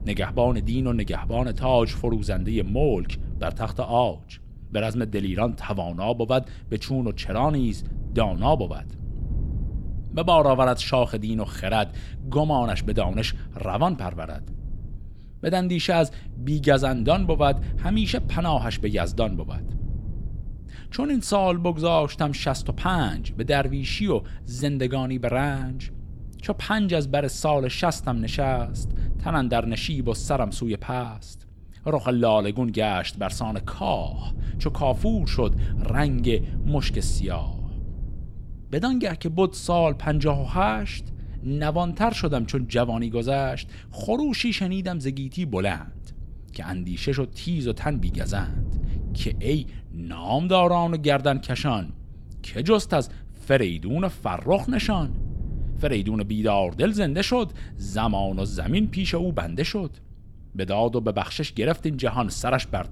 نگهبان دین و نگهبان تاج فروزنده ملک بر تخت آج به رزم دلیران توانا بود به چون و چرا نیز دانا بود به باراورت شاخ دین و خرد گمانش به دانش روان پرورد بدندیش از بیگزندان بود همیشه پناهش به یزدان بود چون این سال بگذاشتم شست و پنج به درویشی و زندگانی به رنج چون پنج از بر سال شستم نشست تنن در نشیب و سرم سوی پست رخ لالگون گشت بر سان کاه چو کافور شد رنگ مشک سیاه بدانگه که بود سال 58 و هشت نوانتر شدم چون جوانی گذشت خروشی شنیدم زگیتی بلند که اندیشه شد تیز و تن بیگزند که ای نامداران و گردن کشان که جست از فریدون فرخ نشان فریدون بیدار دل زنده شد زمان و زمین پیش او بنده شد به داد و به بخشش گرفت این جهان سرش